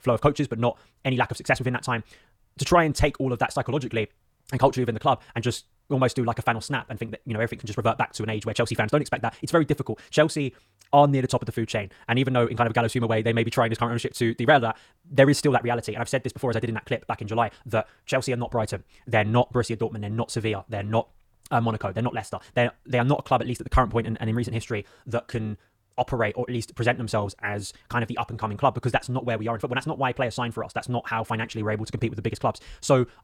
flow of coaches but not any lack of success within that time to try and take all of that psychologically and culturally within the club and just almost do like a final snap and think that you know everything can just revert back to an age where Chelsea fans don't expect that it's very difficult chelsea are near the top of the food chain. And even though, in kind of a gallows humor way, they may be trying this current ownership to derail that, there is still that reality. And I've said this before, as I did in that clip back in July, that Chelsea are not Brighton. They're not Borussia Dortmund. They're not Sevilla. They're not uh, Monaco. They're not Leicester. They're, they are not a club, at least at the current point and, and in recent history, that can operate or at least present themselves as kind of the up-and-coming club because that's not where we are in football. And that's not why players sign for us. That's not how financially we're able to compete with the biggest clubs. So